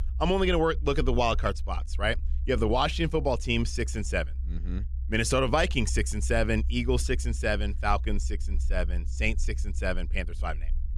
i'm only going to look at the wild card spots right you have the washington football team 6 and 7 mm-hmm. minnesota vikings 6 and 7 eagles 6 and 7 falcons 6 and 7 saints 6 and 7 panthers 5 and 8